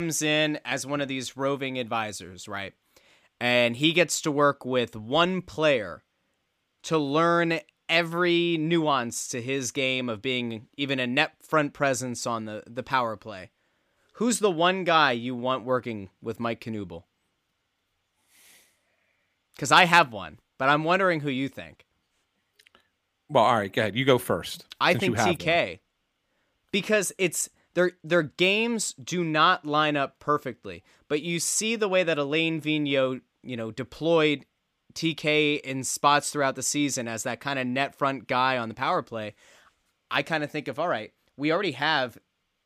in as one of these roving advisors right and he gets to work with one player to learn Every nuance to his game of being even a net front presence on the the power play. Who's the one guy you want working with Mike Knuble? Because I have one, but I'm wondering who you think. Well, all right, go ahead. You go first. I think TK them. because it's their their games do not line up perfectly, but you see the way that Elaine vigneault you know, deployed. TK in spots throughout the season as that kind of net front guy on the power play, I kind of think of, all right, we already have